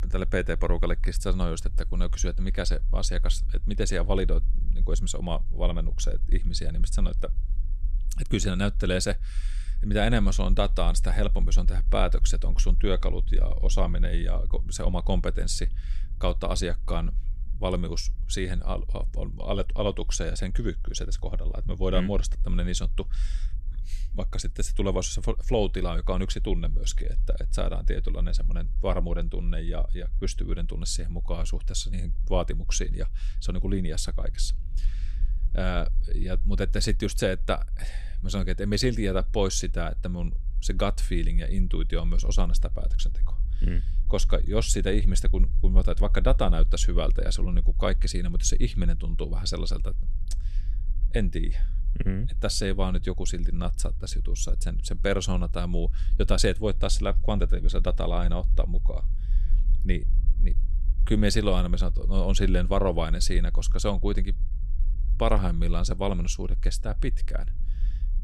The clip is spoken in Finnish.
tälle PT-porukallekin sanoi just, että kun ne kysyy, että mikä se asiakas, että miten siellä validoit niin kuin esimerkiksi oma valmennuksen ihmisiä, niin mistä sanoit että, että, kyllä siinä näyttelee se, että mitä enemmän se on dataan, sitä helpompi se on tehdä päätökset, onko sun työkalut ja osaaminen ja se oma kompetenssi kautta asiakkaan valmius siihen aloitukseen ja sen kyvykkyyn kohdalla, että me voidaan mm. muodostaa tämmöinen niin sanottu vaikka sitten se tulevaisuudessa flow joka on yksi tunne myöskin, että, että saadaan tietynlainen semmoinen varmuuden tunne ja, ja pystyvyyden tunne siihen mukaan suhteessa niihin vaatimuksiin ja se on niin kuin linjassa kaikessa. Ää, ja, mutta sitten just se, että mä sanoin, että emme silti jätä pois sitä, että mun, se gut feeling ja intuitio on myös osana sitä päätöksentekoa. Mm. Koska jos sitä ihmistä, kun, kun mä otan, että vaikka data näyttäisi hyvältä ja se on niin kuin kaikki siinä, mutta se ihminen tuntuu vähän sellaiselta, että en tiedä, mm-hmm. että tässä ei vaan nyt joku silti natsaa tässä jutussa, että sen, sen persona tai muu, jota se, että voit taas sillä kvantitatiivisella datalla aina ottaa mukaan, niin, niin kyllä me silloin aina me sanotaan, on, on silleen varovainen siinä, koska se on kuitenkin parhaimmillaan se valmennussuhde kestää pitkään.